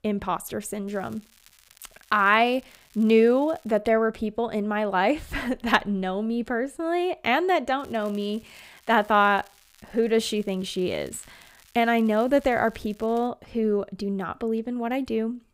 imposter syndrome. I knew that there were people in my life that know me personally and that don't know me that thought, who does she think she is? And I know that there are people who do not believe in what I do,